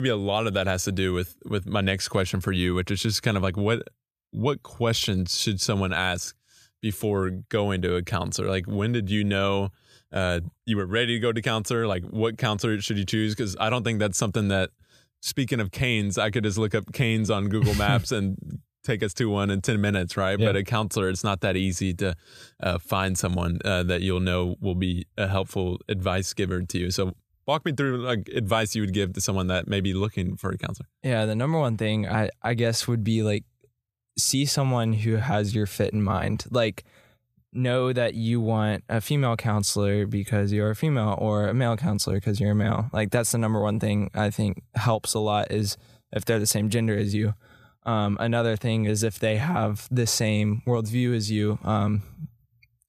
a lot of that has to do with with my next question for you which is just kind of like what what questions should someone ask before going to a counselor like when did you know uh you were ready to go to counselor like what counselor should you choose because i don't think that's something that Speaking of canes, I could just look up canes on Google Maps and take us to one in ten minutes, right? Yeah. But a counselor, it's not that easy to uh, find someone uh, that you'll know will be a helpful advice giver to you. So walk me through like advice you would give to someone that may be looking for a counselor. Yeah, the number one thing I I guess would be like see someone who has your fit in mind, like. Know that you want a female counselor because you're a female, or a male counselor because you're a male. Like, that's the number one thing I think helps a lot is if they're the same gender as you. Um, another thing is if they have the same worldview as you. Um,